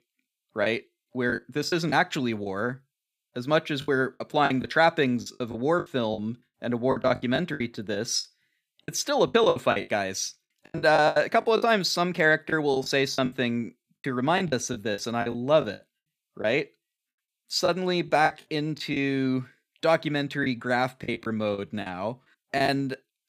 right? Where this isn't actually war, as much as we're applying the trappings of a war film and a war documentary to this, it's still a pillow fight, guys. And uh, a couple of times some character will say something to remind us of this, and I love it, right? Suddenly back into documentary graph paper mode now, and